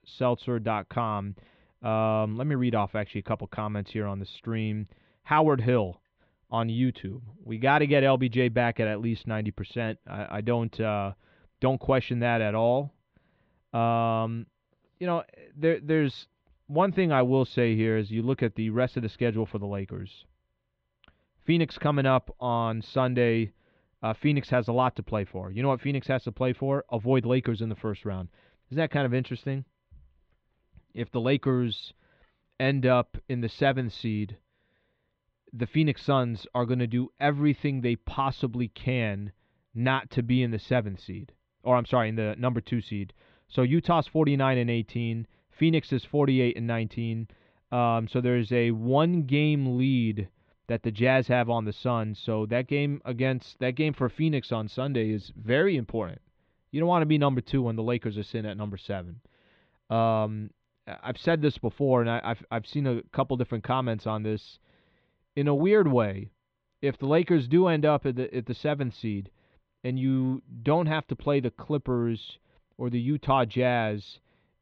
Let me read off actually a couple comments here on the stream. Howard Hill on YouTube. We got to get LBJ back at at least 90%. I I don't uh, don't question that at all. Um, You know, there's one thing I will say here is you look at the rest of the schedule for the Lakers phoenix coming up on sunday uh, phoenix has a lot to play for you know what phoenix has to play for avoid lakers in the first round is that kind of interesting if the lakers end up in the seventh seed the phoenix suns are going to do everything they possibly can not to be in the seventh seed or i'm sorry in the number two seed so utah's 49 and 18 phoenix is 48 and 19 um, so there's a one game lead that the jazz have on the sun so that game against that game for phoenix on sunday is very important you don't want to be number two when the lakers are sitting at number seven um i've said this before and I, I've, I've seen a couple different comments on this in a weird way if the lakers do end up at the, at the seventh seed and you don't have to play the clippers or the utah jazz